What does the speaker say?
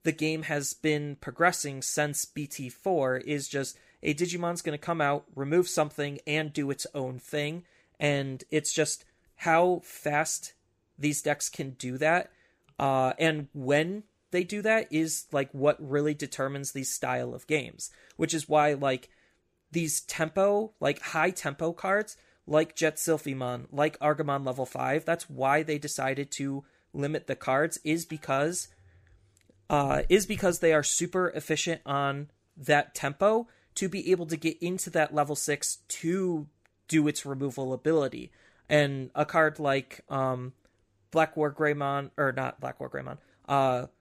the game has been progressing since bt4 is just a digimon's gonna come out remove something and do its own thing and it's just how fast these decks can do that uh, and when they do that is like what really determines these style of games which is why like these tempo like high tempo cards like jet silphimon like argamon level 5 that's why they decided to limit the cards is because uh, is because they are super efficient on that tempo to be able to get into that level 6 to do its removal ability and a card like um, Black War Greymon, or not Black War Greymon, uh,